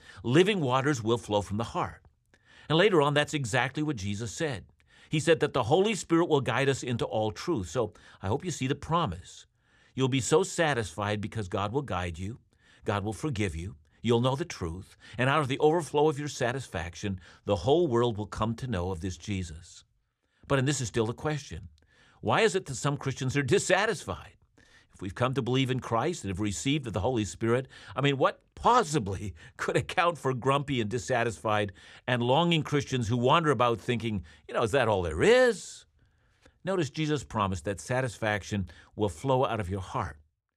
living waters will flow from the heart. And later on, that's exactly what Jesus said. He said that the Holy Spirit will guide us into all truth. So I hope you see the promise. You'll be so satisfied because God will guide you, God will forgive you, you'll know the truth, and out of the overflow of your satisfaction, the whole world will come to know of this Jesus. But, and this is still the question. Why is it that some Christians are dissatisfied? If we've come to believe in Christ and have received the Holy Spirit, I mean, what possibly could account for grumpy and dissatisfied and longing Christians who wander about thinking, you know, is that all there is? Notice Jesus promised that satisfaction will flow out of your heart.